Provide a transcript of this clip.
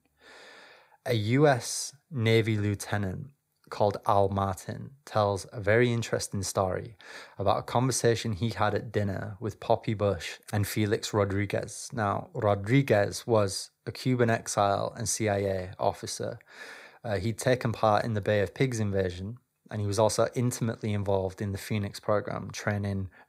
A US Navy lieutenant. Called Al Martin, tells a very interesting story about a conversation he had at dinner with Poppy Bush and Felix Rodriguez. Now, Rodriguez was a Cuban exile and CIA officer. Uh, he'd taken part in the Bay of Pigs invasion, and he was also intimately involved in the Phoenix program, training